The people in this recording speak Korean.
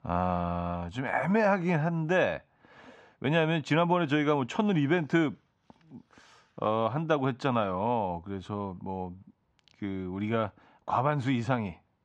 아, 좀 애매하긴 한데, 왜냐하면 지난번에 저희가 뭐 첫눈 이벤트, 어, 한다고 했잖아요. 그래서, 뭐, 그, 우리가 과반수 이상이,